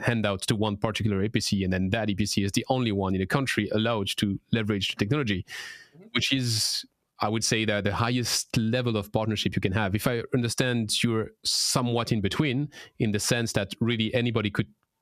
hand out to one particular APC and then that EPC is the only one in the country allowed to leverage the technology, which is I would say that the highest level of partnership you can have. If I understand you're somewhat in between in the sense that really anybody could